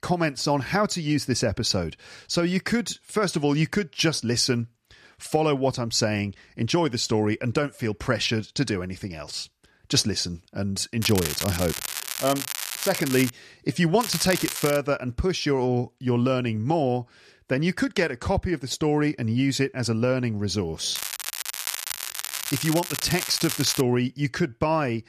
comments on how to use this episode. So you could, first of all, you could just listen, follow what I'm saying, enjoy the story, and don't feel pressured to do anything else. Just listen and enjoy it. I hope. Um, secondly, if you want to take it further and push your your learning more. Then you could get a copy of the story and use it as a learning resource. If you want the text of the story, you could buy